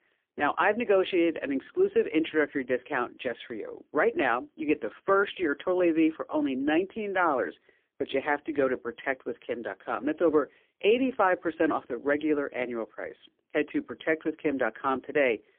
Now, I've negotiated an exclusive introductory discount just for you. Right now, you get the first year total AV for only $19, but you have to go to protectwithkim.com. That's over 85% off the regular annual price. Head to protectwithkim.com today.